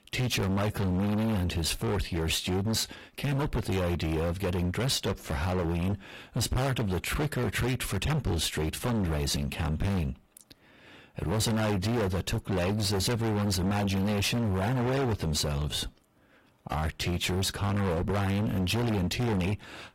Teacher Michael Meany and his fourth year students came up with the idea of getting dressed up for Halloween as part of the Trick or Treat for Temple Street fundraising campaign. It was an idea that took legs as everyone's imagination ran away with themselves. Our teachers Conor O'Brien and Gillian Tierney